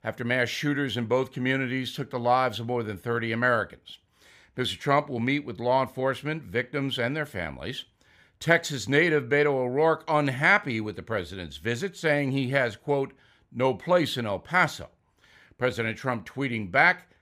after mass shooters in both communities took the lives of more than 30 Americans. Mr. Trump will meet with law enforcement, victims, and their families. Texas native Beto O'Rourke unhappy with the president's visit, saying he has, quote, no place in El Paso. President Trump tweeting back